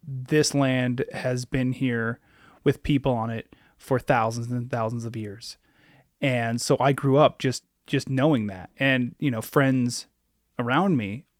this land has been here with people on it for thousands and thousands of years and so i grew up just just knowing that and you know friends around me